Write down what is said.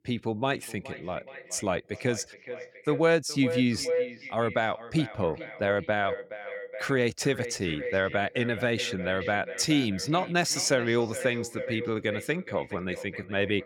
people might think it it's like, because the words you've used are about people, they're about Creativity, they're about innovation, they're about teams, not necessarily all the things that people are going to think of when they think of maybe